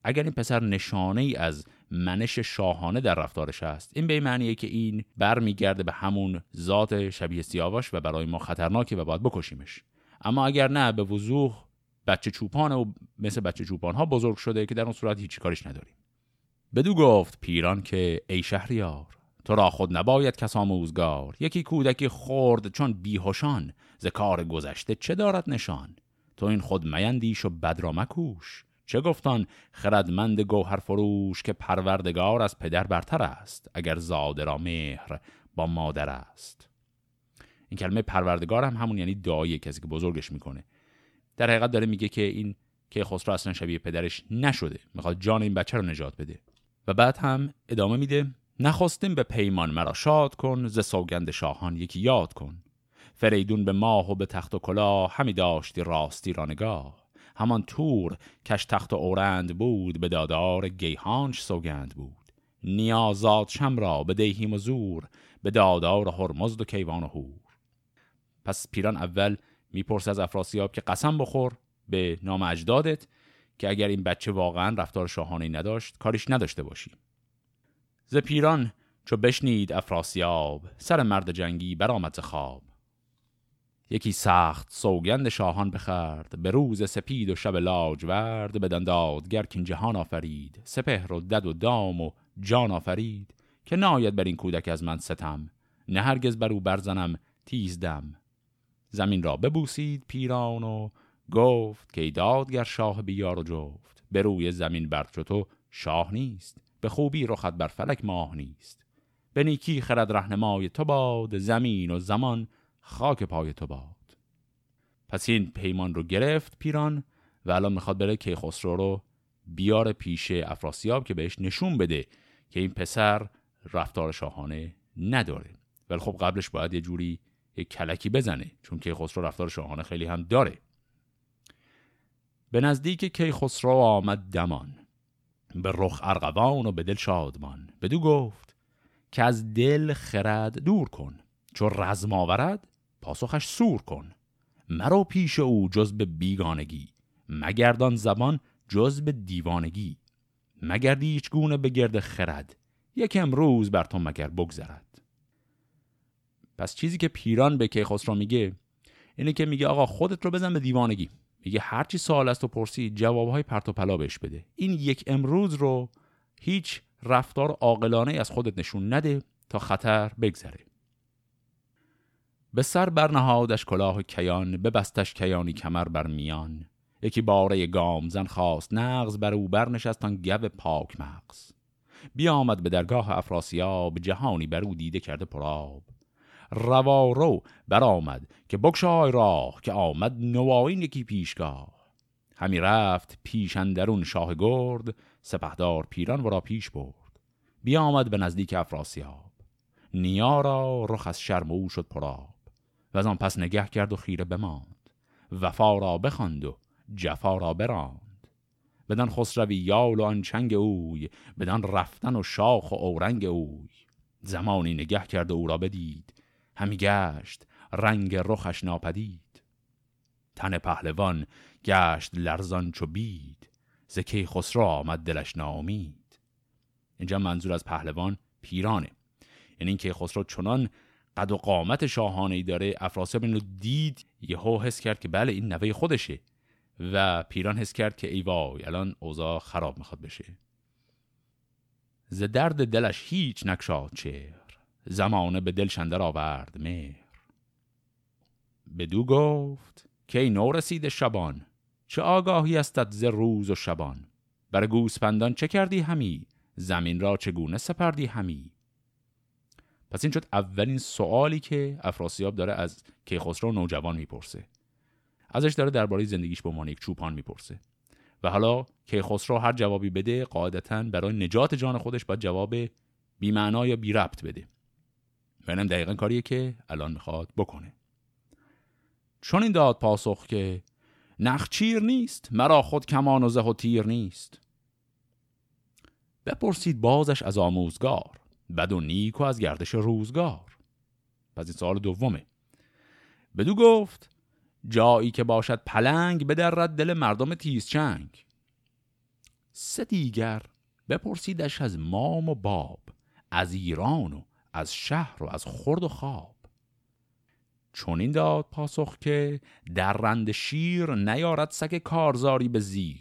اگر این پسر نشانه ای از منش شاهانه در رفتارش است این به این معنیه که این برمیگرده به همون ذات شبیه سیاوش و برای ما خطرناکه و باید بکشیمش اما اگر نه به وضوح بچه چوپان و مثل بچه چوپانها بزرگ شده که در اون صورت هیچ کارش نداریم بدو گفت پیران که ای شهریار تو را خود نباید کساموزگار یکی کودکی خرد چون بیهوشان ز کار گذشته چه دارد نشان تو این خود میندیش و بد را مکوش چه گفتان خردمند گوهر فروش که پروردگار از پدر برتر است اگر زاده را مهر با مادر است این کلمه پروردگار هم همون یعنی دعایی کسی که بزرگش میکنه در حقیقت داره میگه که این که خسرو اصلا شبیه پدرش نشده میخواد جان این بچه رو نجات بده و بعد هم ادامه میده نخواستیم به پیمان مرا شاد کن ز سوگند شاهان یکی یاد کن فریدون به ماه و به تخت و کلا همی داشتی راستی را نگاه همان تور کش تخت و اورند بود به دادار گیهانش سوگند بود نیازاد شم را به دیهیم و زور به دادار هرمزد و کیوان و هور پس پیران اول میپرس از افراسیاب که قسم بخور به نام اجدادت که اگر این بچه واقعا رفتار شاهانه نداشت کاریش نداشته باشی ز پیران چو بشنید افراسیاب سر مرد جنگی برآمد خواب یکی سخت سوگند شاهان بخرد به روز سپید و شب لاجورد بدن داد که جهان آفرید سپهر و دد و دام و جان آفرید که ناید بر این کودک از من ستم نه هرگز بر او برزنم تیزدم زمین را ببوسید پیران و گفت که دادگر شاه بیار و جفت به روی زمین برد تو شاه نیست به خوبی رو خد بر فلک ماه نیست به نیکی خرد رهنمای تو باد زمین و زمان خاک پای تو باد پس این پیمان رو گرفت پیران و الان میخواد بره کیخسرو رو بیار پیش افراسیاب که بهش نشون بده که این پسر رفتار شاهانه نداره ولی خب قبلش باید یه جوری یه کلکی بزنه چون کیخسرو رفتار شاهانه خیلی هم داره به نزدیک کیخسرو آمد دمان به رخ ارقوان و به دل شادمان دو گفت که از دل خرد دور کن چون رزم آورد پاسخش سور کن مرو پیش او جز به بیگانگی مگردان زبان جز به دیوانگی مگردی هیچ گونه به گرد خرد یک امروز بر تو مگر بگذرد پس چیزی که پیران به کیخست رو میگه اینه که میگه آقا خودت رو بزن به دیوانگی میگه هرچی سوال از تو پرسی جوابهای پرت و پلا بهش بده این یک امروز رو هیچ رفتار عاقلانه از خودت نشون نده تا خطر بگذره به سر برنهادش کلاه کیان به بستش کیانی کمر بر میان یکی باره گام زن خواست نغز بر او برنشست آن گو پاک مغز بی آمد به درگاه افراسیاب جهانی بر او دیده کرده پراب روارو بر آمد که بکشای راه که آمد نواین یکی پیشگاه همی رفت پیش درون شاه گرد سپهدار پیران و را پیش برد بی آمد به نزدیک افراسیاب نیا را رخ از شرم او شد پراب و از آن پس نگه کرد و خیره بماند وفا را بخواند و جفا را براند بدان خسروی یال و آنچنگ اوی بدان رفتن و شاخ و اورنگ اوی زمانی نگه کرد و او را بدید همی گشت رنگ رخش ناپدید تن پهلوان گشت لرزان چوبید، بید زکی خسرو آمد دلش ناامید اینجا منظور از پهلوان پیرانه یعنی این که خسرو چنان قد و قامت شاهانه ای داره افراسیاب دید یهو یه حس کرد که بله این نوه خودشه و پیران حس کرد که ای وای الان اوضاع خراب میخواد بشه ز درد دلش هیچ نکشا چهر زمانه به دل شندر آورد مهر به دو گفت که نو رسید شبان چه آگاهی هستد ز روز و شبان بر گوسپندان چه کردی همی زمین را چگونه سپردی همی پس این شد اولین سوالی که افراسیاب داره از کیخسرو نوجوان میپرسه ازش داره درباره زندگیش به مانیک یک چوپان میپرسه و حالا کیخسرو هر جوابی بده قاعدتا برای نجات جان خودش باید جواب بیمعنا یا بی ربط بده و دقیقاً دقیقا کاریه که الان میخواد بکنه چون این داد پاسخ که نخچیر نیست مرا خود کمان و زه و تیر نیست بپرسید بازش از آموزگار بد و نیک و از گردش روزگار پس این سال دومه بدو گفت جایی که باشد پلنگ درد دل مردم تیزچنگ سه دیگر بپرسیدش از مام و باب از ایران و از شهر و از خرد و خواب چون این داد پاسخ که در رند شیر نیارد سک کارزاری به